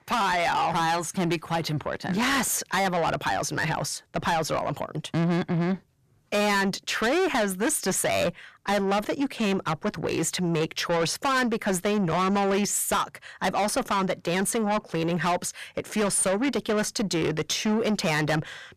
pile. Piles can be quite important. Yes, I have a lot of piles in my house. The piles are all important. Mm-hmm, mm-hmm. And Trey has this to say. I love that you came up with ways to make chores fun because they normally suck. I've also found that dancing while cleaning helps. It feels so ridiculous to do the two in tandem,